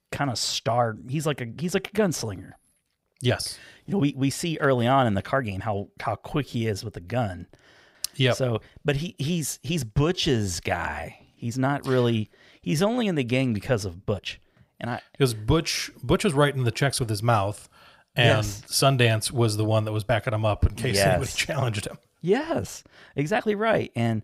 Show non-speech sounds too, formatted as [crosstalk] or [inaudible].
kind of star. He's like a he's like a gunslinger. Yes, like, you know, we we see early on in the card game how how quick he is with a gun. Yeah. So, but he he's he's Butch's guy. He's not really. [laughs] He's only in the gang because of Butch, and I because Butch Butch was writing the checks with his mouth, and yes. Sundance was the one that was backing him up in case yes. anybody challenged him. Yes, exactly right. And